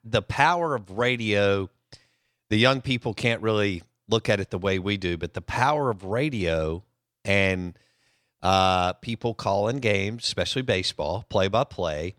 the power of radio. The young people can't really look at it the way we do, but the power of radio and uh, people calling games, especially baseball, play-by-play,